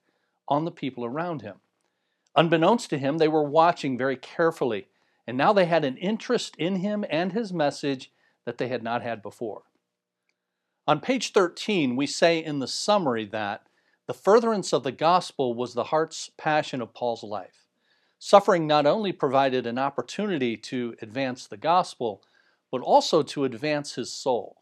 on the people around him. Unbeknownst to him, they were watching very carefully, and now they had an interest in him and his message that they had not had before. On page 13, we say in the summary that the furtherance of the gospel was the heart's passion of Paul's life. Suffering not only provided an opportunity to advance the gospel, but also to advance his soul.